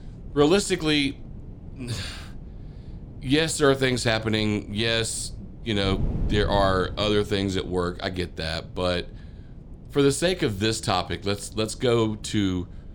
realistically yes there are things happening yes you know there are other things at work i get that but for the sake of this topic let's let's go to